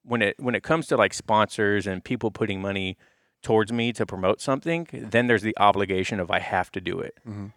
when it when it comes to like sponsors and people putting money towards me to promote something then there's the obligation of i have to do it